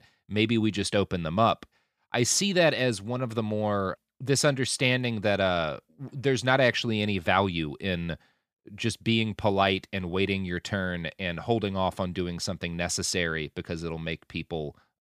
maybe we just open them up. I see that as one of the more this understanding that uh, there's not actually any value in just being polite and waiting your turn and holding off on doing something necessary because it'll make people.